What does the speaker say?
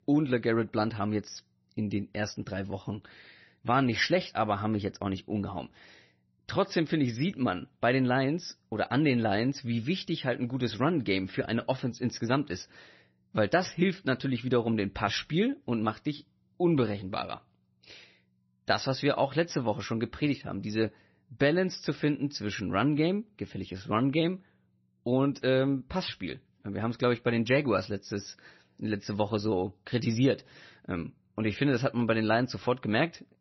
und LeGarrette Blunt haben jetzt in den ersten drei Wochen, waren nicht schlecht, aber haben mich jetzt auch nicht ungehauen. Trotzdem, finde ich, sieht man bei den Lions oder an den Lions, wie wichtig halt ein gutes Run-Game für eine Offense insgesamt ist. Weil das hilft natürlich wiederum den Passspiel und macht dich unberechenbarer. Das, was wir auch letzte Woche schon gepredigt haben, diese Balance zu finden zwischen Run Game gefährliches Run Game und ähm, Passspiel. Wir haben es glaube ich bei den Jaguars letztes, letzte Woche so kritisiert und ich finde, das hat man bei den Lions sofort gemerkt.